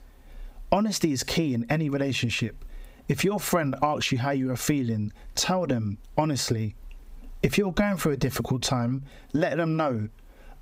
Honesty is key in any relationship. If your friend asks you how you are feeling, tell them honestly. If you're going through a difficult time, let them know.